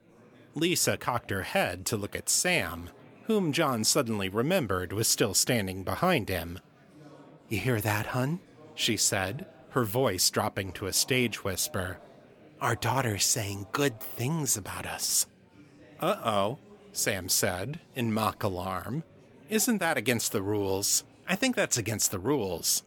Lisa cocked her head to look at Sam whom john suddenly remembered was still standing behind him "you hear that hun" she said her voice dropping to a stage whisper "our daughter's saying good things about us" "uh-oh" sam said in mock alarm "isn't that against the rules i think that's against the rules"